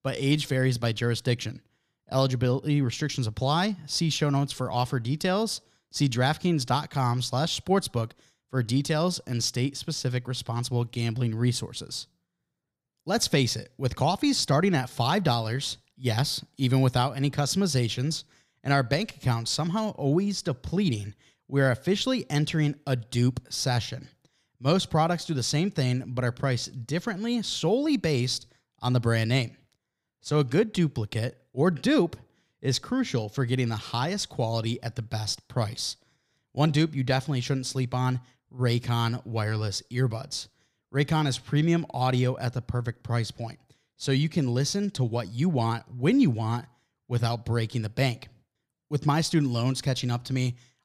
but age varies by jurisdiction eligibility restrictions apply see show notes for offer details see draftkings.com slash sportsbook for details and state specific responsible gambling resources let's face it with coffees starting at $5 yes even without any customizations and our bank account somehow always depleting, we are officially entering a dupe session. Most products do the same thing, but are priced differently solely based on the brand name. So, a good duplicate or dupe is crucial for getting the highest quality at the best price. One dupe you definitely shouldn't sleep on Raycon Wireless Earbuds. Raycon is premium audio at the perfect price point, so you can listen to what you want when you want without breaking the bank. With my student loans catching up to me,